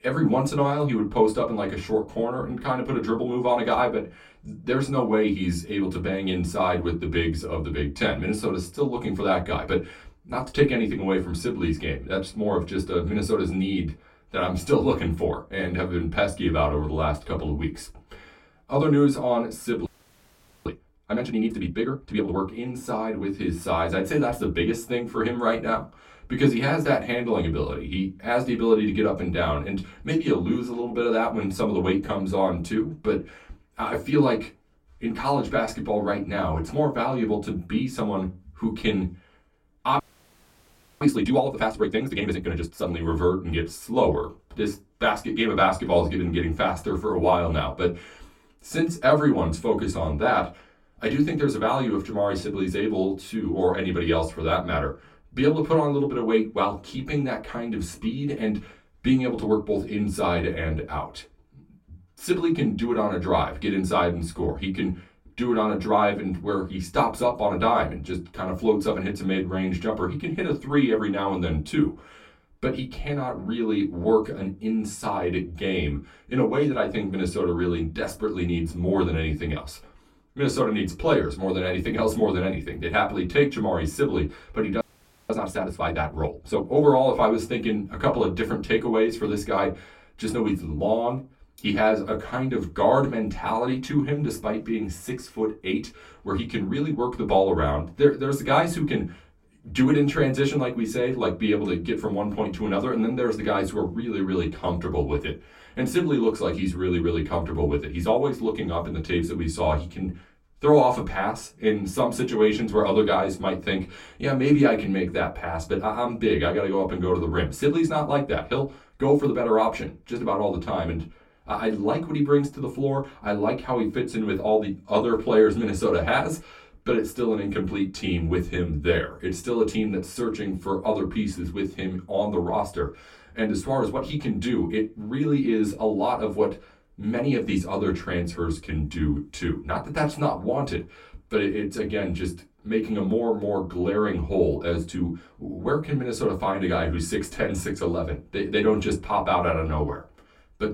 every once in a while he would post up in like a short corner and kind of put a dribble move on a guy but there's no way he's able to bang inside with the bigs of the big ten minnesota's still looking for that guy but not to take anything away from sibley's game that's more of just a minnesota's need that i'm still looking for and have been pesky about over the last couple of weeks other news on sibley I mentioned he needs to be bigger to be able to work inside with his size. I'd say that's the biggest thing for him right now, because he has that handling ability. He has the ability to get up and down, and maybe he'll lose a little bit of that when some of the weight comes on too. But I feel like in college basketball right now, it's more valuable to be someone who can obviously do all of the fast break things. The game isn't going to just suddenly revert and get slower. This basket game of basketball has been getting faster for a while now, but since everyone's focused on that i do think there's a value if jamari sibley's able to or anybody else for that matter be able to put on a little bit of weight while keeping that kind of speed and being able to work both inside and out sibley can do it on a drive get inside and score he can do it on a drive and where he stops up on a dime and just kind of floats up and hits a mid range jumper he can hit a 3 every now and then too but he cannot really work an inside game in a way that I think Minnesota really desperately needs more than anything else. Minnesota needs players more than anything else, more than anything. They'd happily take Jamari Sibley, but he does not satisfy that role. So, overall, if I was thinking a couple of different takeaways for this guy, just know he's long. He has a kind of guard mentality to him, despite being six foot eight, where he can really work the ball around. There, there's guys who can. Do it in transition, like we say, like be able to get from one point to another. And then there's the guys who are really, really comfortable with it. And Sibley looks like he's really, really comfortable with it. He's always looking up in the tapes that we saw. He can throw off a pass in some situations where other guys might think, yeah, maybe I can make that pass, but I- I'm big. I got to go up and go to the rim. Sibley's not like that. He'll go for the better option just about all the time. And I, I like what he brings to the floor, I like how he fits in with all the other players Minnesota has. But it's still an incomplete team with him there. It's still a team that's searching for other pieces with him on the roster. And as far as what he can do, it really is a lot of what many of these other transfers can do, too. Not that that's not wanted, but it's again just making a more and more glaring hole as to where can Minnesota find a guy who's 6'10, 6'11? They, they don't just pop out out of nowhere. But